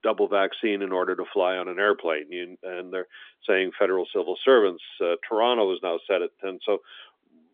double vaccine in order to fly on an airplane you, and they're saying federal civil servants uh, toronto has now said it and so